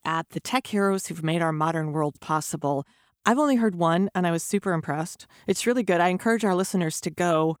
at the tech heroes who've made our modern world possible. I've only heard one and I was super impressed. It's really good. I encourage our listeners to go